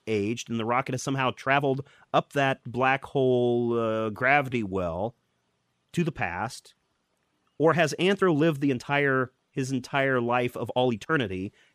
aged and the rocket has somehow traveled up that black hole uh, gravity well to the past? Or has Anthro lived the entire his entire life of all eternity